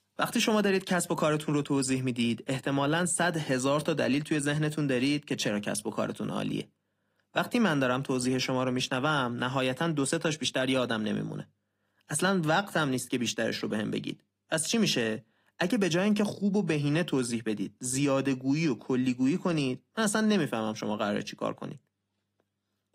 وقتی شما دارید کسب و کارتون رو توضیح میدید احتمالا صد هزار تا دلیل توی ذهنتون دارید که چرا کسب و کارتون عالیه وقتی من دارم توضیح شما رو میشنوم نهایتا دو سه تاش بیشتر یادم نمیمونه اصلا وقت هم نیست که بیشترش رو به هم بگید پس چی میشه اگه به جای اینکه خوب و بهینه توضیح بدید زیاده گویی و کلی گویی کنید من اصلا نمیفهمم شما قراره چی کار کنید